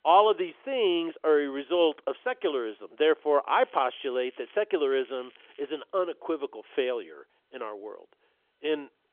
all of these things are a result of secularism. Therefore, I postulate that secularism is an unequivocal failure in our world. In